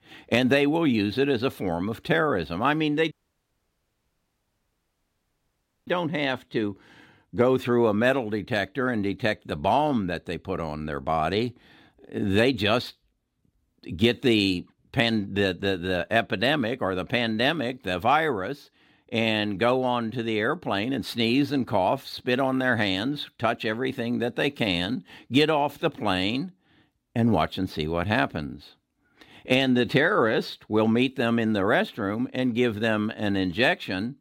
and they will use it as a form of terrorism i mean they don't have to go through a metal detector and detect the bomb that they put on their body they just get the Pan, the, the the epidemic or the pandemic the virus and go on to the airplane and sneeze and cough spit on their hands touch everything that they can get off the plane and watch and see what happens and the terrorist will meet them in the restroom and give them an injection